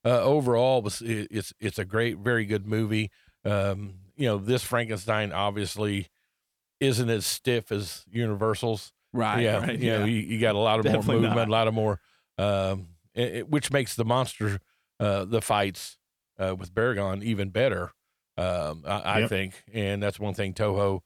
uh, overall it's, it's it's a great very good movie um, you know this frankenstein obviously isn't as stiff as universal's right yeah, right, you, yeah. Know, you, you got a lot of Definitely more movement not. a lot of more um, it, it, which makes the monster uh, the fights uh, with baragon even better um, I, yep. I think, and that's one thing Toho uh